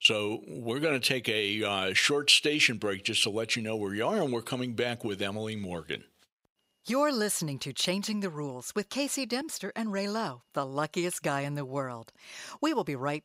So we're going to take a uh, short station break just to let you know where you are, and we're coming back with Emily Morgan. You're listening to Changing the Rules with Casey Dempster and Ray Lowe, the luckiest guy in the world. We will be